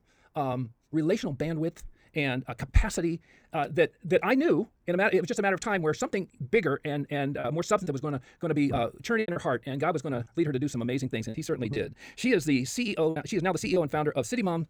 um, relational bandwidth and a capacity. Uh, that that I knew, in a matter, it was just a matter of time where something bigger and and uh, more substantive was going to going to be right. uh, churning in her heart, and God was going to lead her to do some amazing things, and He certainly mm-hmm. did. She is the CEO now. She is now the CEO and founder of City Mom